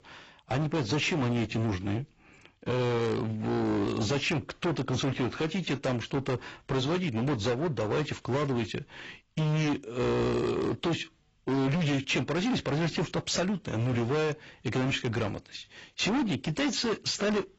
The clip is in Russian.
Они поняли, зачем они эти нужны, Зачем кто-то консультирует? Хотите там что-то производить? Ну вот завод давайте, вкладывайте. И то есть люди чем поразились? Поразились тем, что абсолютная нулевая экономическая грамотность. Сегодня китайцы стали...